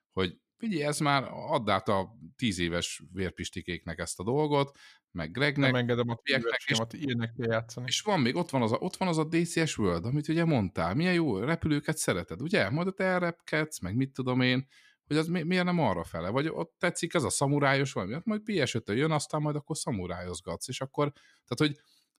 hogy Ugye ez már add át a tíz éves vérpistikéknek ezt a dolgot, meg Gregnek. Nem engedem a tőle ilyeneket. És van még ott van, az a, ott van az a DCS World, amit ugye mondtál, milyen jó repülőket szereted, ugye? Majd ott elrepkedsz, meg mit tudom én, hogy az mi, miért nem arra fele? Vagy ott tetszik ez a szamurájos valami, majd ps 5 jön, aztán majd akkor szamurájozgatsz, És akkor, tehát hogy